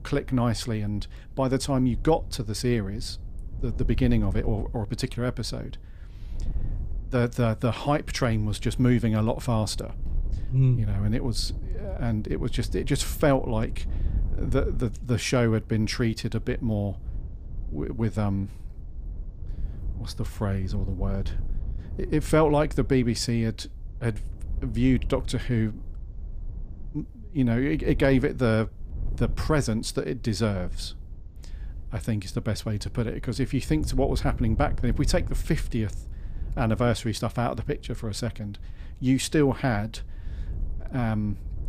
click nicely. And by the time you got to the series, the, the beginning of it, or, or a particular episode, the, the, the hype train was just moving a lot faster mm. you know and it was and it was just it just felt like the the, the show had been treated a bit more with, with um what's the phrase or the word it, it felt like the bbc had had viewed Doctor Who you know it, it gave it the the presence that it deserves i think is the best way to put it because if you think to what was happening back then if we take the 50th Anniversary stuff out of the picture for a second. You still had um,